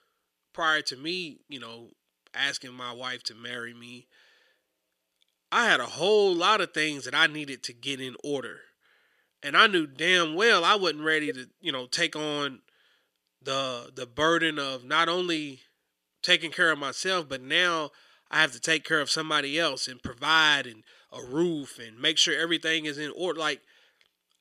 prior to me, you know, asking my wife to marry me, I had a whole lot of things that I needed to get in order and i knew damn well i wasn't ready to you know take on the the burden of not only taking care of myself but now i have to take care of somebody else and provide and a roof and make sure everything is in order like